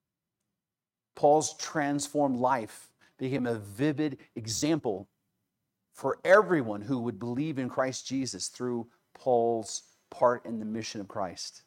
Paul's transformed life became a vivid example for everyone who would believe in Christ Jesus through Paul's part in the mission of Christ.